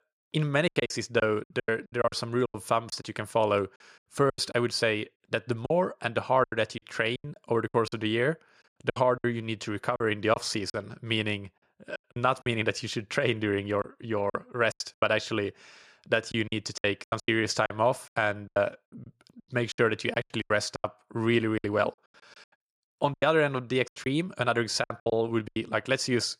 Uh, in many cases, though, there there are some rule of thumbs that you can follow. First, I would say that the more and the harder that you train over the course of the year, the harder you need to recover in the off season. Meaning, uh, not meaning that you should train during your your rest, but actually that you need to take some serious time off and uh, make sure that you actually rest up really, really well on the other end of the extreme another example would be like let's use